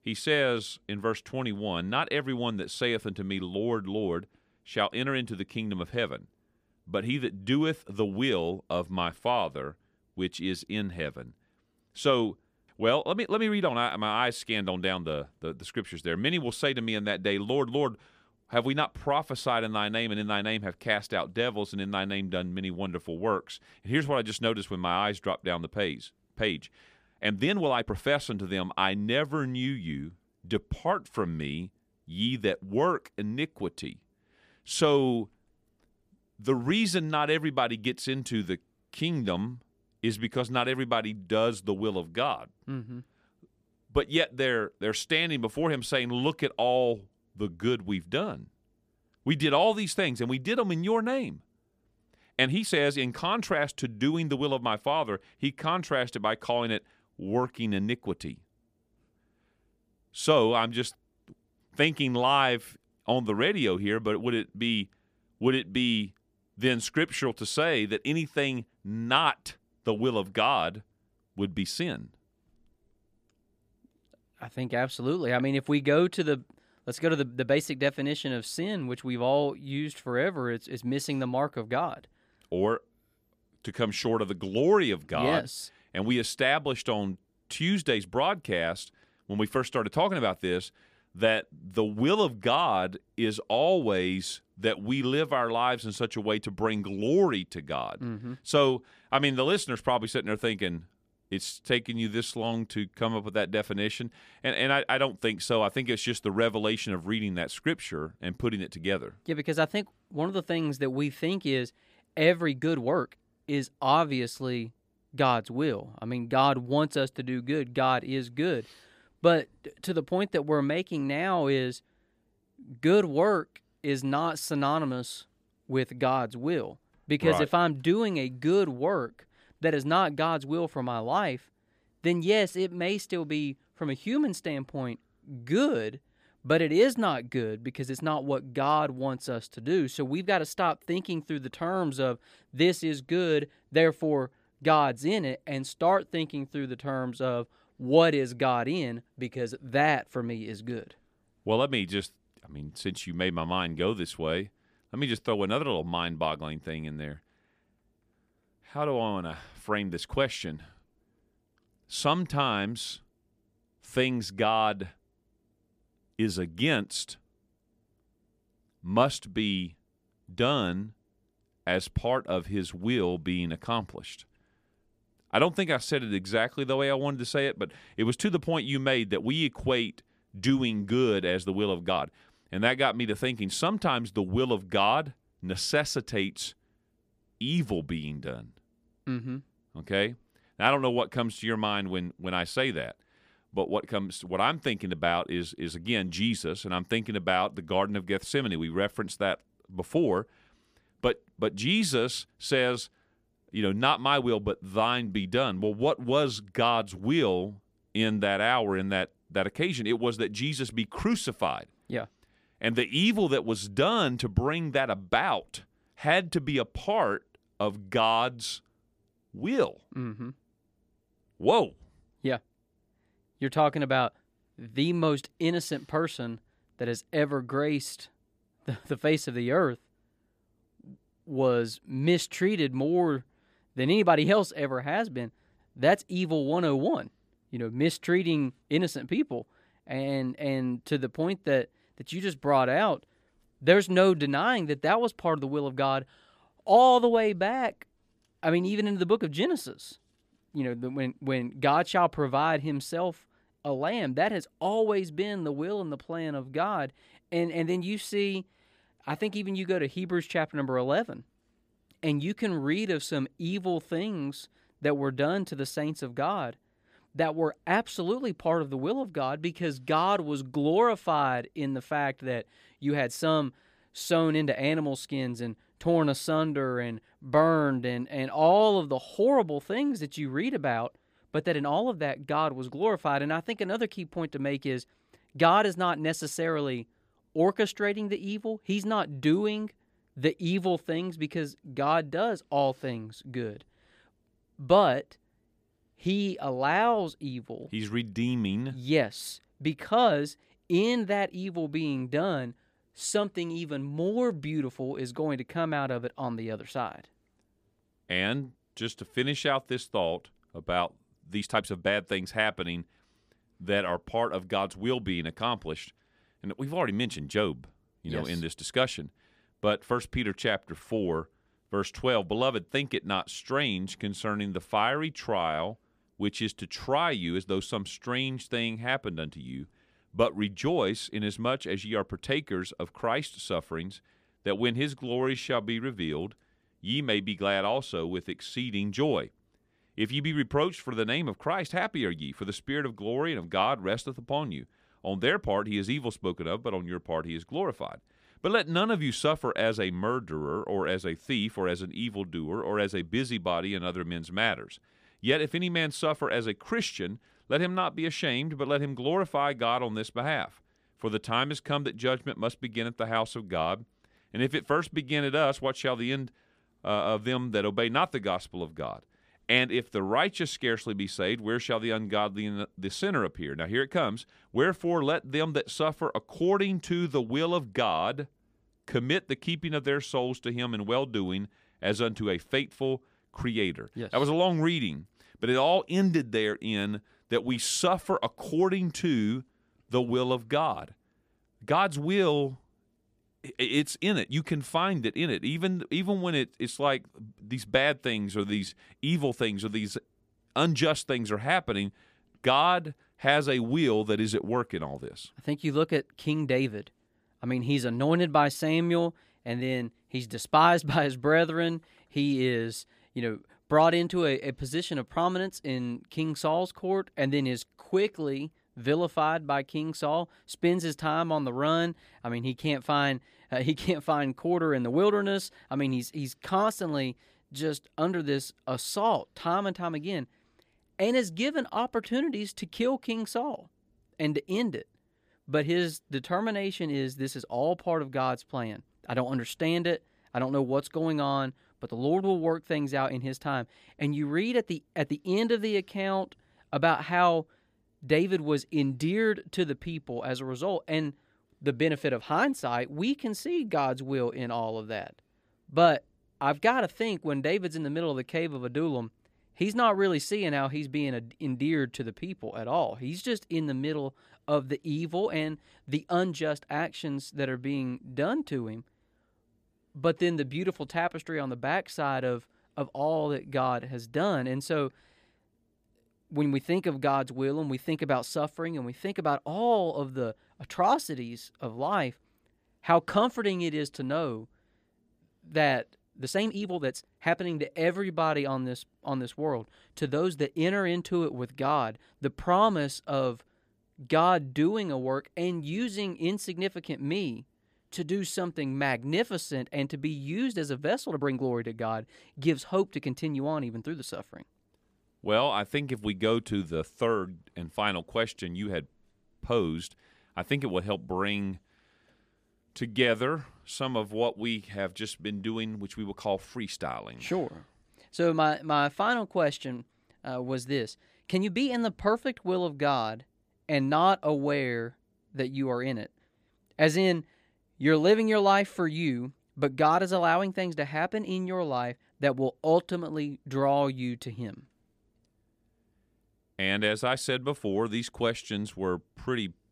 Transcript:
he says in verse twenty one, "Not every one that saith unto me, Lord, Lord, shall enter into the kingdom of heaven, but he that doeth the will of my Father which is in heaven." So, well, let me let me read on. I, my eyes scanned on down the, the the scriptures there. Many will say to me in that day, "Lord, Lord, have we not prophesied in thy name, and in thy name have cast out devils, and in thy name done many wonderful works?" And here's what I just noticed when my eyes dropped down the page page and then will i profess unto them i never knew you depart from me ye that work iniquity so the reason not everybody gets into the kingdom is because not everybody does the will of god mm-hmm. but yet they're they're standing before him saying look at all the good we've done we did all these things and we did them in your name and he says in contrast to doing the will of my father he contrasted by calling it working iniquity so i'm just thinking live on the radio here but would it be would it be then scriptural to say that anything not the will of god would be sin i think absolutely i mean if we go to the Let's go to the, the basic definition of sin, which we've all used forever, it's is missing the mark of God. Or to come short of the glory of God. Yes. And we established on Tuesday's broadcast when we first started talking about this, that the will of God is always that we live our lives in such a way to bring glory to God. Mm-hmm. So I mean the listener's probably sitting there thinking it's taken you this long to come up with that definition. And, and I, I don't think so. I think it's just the revelation of reading that scripture and putting it together. Yeah, because I think one of the things that we think is every good work is obviously God's will. I mean, God wants us to do good, God is good. But to the point that we're making now is good work is not synonymous with God's will. Because right. if I'm doing a good work, that is not God's will for my life, then yes, it may still be, from a human standpoint, good, but it is not good because it's not what God wants us to do. So we've got to stop thinking through the terms of this is good, therefore God's in it, and start thinking through the terms of what is God in, because that for me is good. Well, let me just, I mean, since you made my mind go this way, let me just throw another little mind boggling thing in there. How do I want to frame this question? Sometimes things God is against must be done as part of His will being accomplished. I don't think I said it exactly the way I wanted to say it, but it was to the point you made that we equate doing good as the will of God. And that got me to thinking sometimes the will of God necessitates. Evil being done, mm-hmm. okay. And I don't know what comes to your mind when, when I say that, but what comes, what I'm thinking about is is again Jesus, and I'm thinking about the Garden of Gethsemane. We referenced that before, but but Jesus says, you know, not my will, but thine be done. Well, what was God's will in that hour, in that that occasion? It was that Jesus be crucified. Yeah, and the evil that was done to bring that about had to be a part of god's will mm-hmm. whoa yeah you're talking about the most innocent person that has ever graced the, the face of the earth was mistreated more than anybody else ever has been that's evil 101 you know mistreating innocent people and and to the point that that you just brought out there's no denying that that was part of the will of God all the way back. I mean even in the book of Genesis, you know, when when God shall provide himself a lamb, that has always been the will and the plan of God. And and then you see I think even you go to Hebrews chapter number 11 and you can read of some evil things that were done to the saints of God. That were absolutely part of the will of God because God was glorified in the fact that you had some sewn into animal skins and torn asunder and burned and, and all of the horrible things that you read about, but that in all of that, God was glorified. And I think another key point to make is God is not necessarily orchestrating the evil, He's not doing the evil things because God does all things good. But he allows evil he's redeeming yes because in that evil being done something even more beautiful is going to come out of it on the other side and just to finish out this thought about these types of bad things happening that are part of god's will being accomplished and we've already mentioned job you know yes. in this discussion but first peter chapter 4 Verse 12 Beloved, think it not strange concerning the fiery trial which is to try you, as though some strange thing happened unto you, but rejoice inasmuch as ye are partakers of Christ's sufferings, that when his glory shall be revealed, ye may be glad also with exceeding joy. If ye be reproached for the name of Christ, happy are ye, for the Spirit of glory and of God resteth upon you. On their part he is evil spoken of, but on your part he is glorified. But let none of you suffer as a murderer or as a thief, or as an evildoer, or as a busybody in other men's matters. Yet if any man suffer as a Christian, let him not be ashamed, but let him glorify God on this behalf. For the time is come that judgment must begin at the house of God, and if it first begin at us, what shall the end of them that obey not the gospel of God? and if the righteous scarcely be saved where shall the ungodly and the sinner appear now here it comes wherefore let them that suffer according to the will of god commit the keeping of their souls to him in well doing as unto a faithful creator yes. that was a long reading but it all ended there in that we suffer according to the will of god god's will it's in it, you can find it in it. even even when it, it's like these bad things or these evil things or these unjust things are happening, God has a will that is at work in all this. I think you look at King David. I mean he's anointed by Samuel and then he's despised by his brethren. He is you know brought into a, a position of prominence in King Saul's court and then is quickly, Vilified by King Saul, spends his time on the run. I mean, he can't find uh, he can't find quarter in the wilderness. I mean, he's he's constantly just under this assault, time and time again, and is given opportunities to kill King Saul, and to end it. But his determination is this is all part of God's plan. I don't understand it. I don't know what's going on. But the Lord will work things out in His time. And you read at the at the end of the account about how. David was endeared to the people as a result, and the benefit of hindsight, we can see God's will in all of that. But I've got to think when David's in the middle of the cave of Adullam, he's not really seeing how he's being endeared to the people at all. He's just in the middle of the evil and the unjust actions that are being done to him. But then the beautiful tapestry on the backside of of all that God has done, and so. When we think of God's will and we think about suffering and we think about all of the atrocities of life, how comforting it is to know that the same evil that's happening to everybody on this on this world, to those that enter into it with God, the promise of God doing a work and using insignificant me to do something magnificent and to be used as a vessel to bring glory to God gives hope to continue on even through the suffering. Well, I think if we go to the third and final question you had posed, I think it will help bring together some of what we have just been doing, which we will call freestyling. Sure. So, my, my final question uh, was this Can you be in the perfect will of God and not aware that you are in it? As in, you're living your life for you, but God is allowing things to happen in your life that will ultimately draw you to Him. And as I said before, these questions were pretty